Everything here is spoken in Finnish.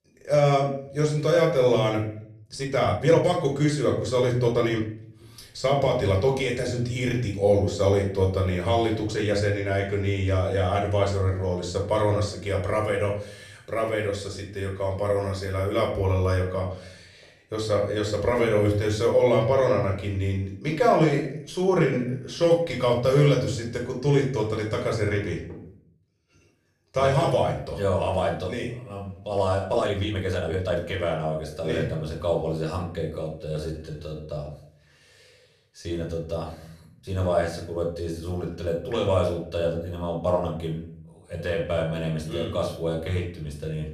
äh, jos nyt ajatellaan sitä, vielä on pakko kysyä, kun se oli tuota niin. Sabatilla, toki etäs nyt irti ollut, sä olit tuota niin hallituksen jäseninä, eikö niin, ja advisorin roolissa Paronassakin ja, ja Pravedo, Pravedossa sitten, joka on Paronan siellä yläpuolella, joka, jossa, jossa Pravedoyhteisössä ollaan Paronanakin, niin mikä oli suurin shokki kautta yllätys sitten, kun tulit tuota niin takaisin riviin? Tai havainto? Ja, joo, havainto. Niin. Palai, palailin viime kesänä yhden, tai keväänä oikeastaan niin. yhden tämmöisen kaupallisen hankkeen kautta ja sitten tota... Siinä, tota, siinä, vaiheessa, kun ruvettiin suunnittelemaan tulevaisuutta ja niin enemmän paronankin eteenpäin menemistä mm. ja kasvua ja kehittymistä, niin